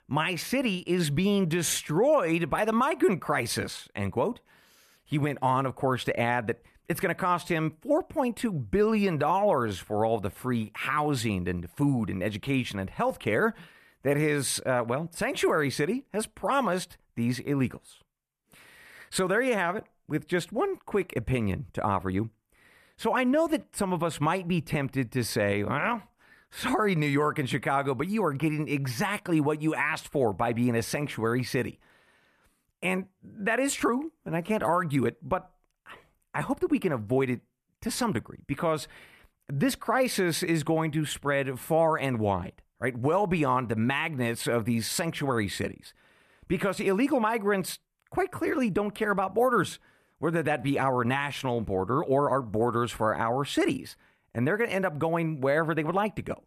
"My city is being destroyed by the migrant crisis." End quote. He went on, of course, to add that it's going to cost him $4.2 billion for all the free housing and food and education and health care that his, uh, well, sanctuary city has promised these illegals. So there you have it, with just one quick opinion to offer you. So I know that some of us might be tempted to say, well, sorry, New York and Chicago, but you are getting exactly what you asked for by being a sanctuary city. And that is true, and I can't argue it, but I hope that we can avoid it to some degree because this crisis is going to spread far and wide, right? Well beyond the magnets of these sanctuary cities. Because illegal migrants quite clearly don't care about borders, whether that be our national border or our borders for our cities. And they're going to end up going wherever they would like to go.